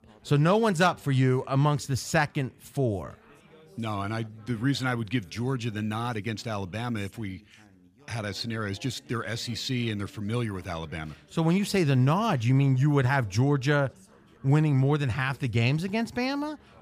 so no one's up for you amongst the second four. No, and I the reason I would give Georgia the nod against Alabama if we had a scenario is just they're SEC and they're familiar with Alabama. So when you say the nod, you mean you would have Georgia winning more than half the games against Bama